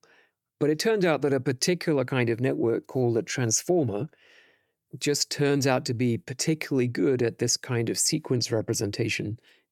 But it turns out that a particular kind of network called a transformer just turns out to be particularly good at this kind of sequence representation